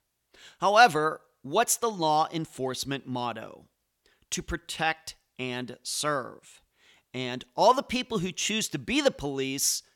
However, what's the law enforcement motto? To protect and serve. And all the people who choose to be the police